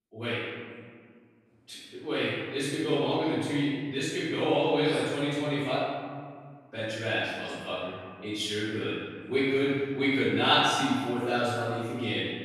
wait to, wait this could go longer than two years? this could go all the way to like 2025 bet your ass motherfucker it sure could we could we could not see 4000 on eth again